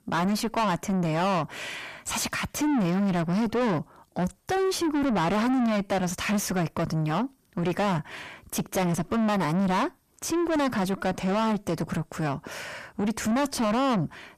많으실 것 같은데요. 사실 같은 내용이라고 해도 어떤 식으로 말을 하느냐에 따라서 다를 수가 있거든요. 우리가 직장에서뿐만 아니라 친구나 가족과 대화할 때도 그렇고요. 우리 두나처럼